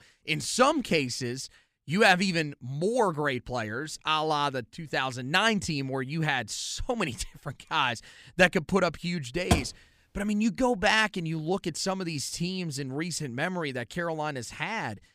in some cases, you have even more great players, a la the 2009 team, where you had so many different guys that could put up huge days. But I mean, you go back and you look at some of these teams in recent memory that Carolina's had,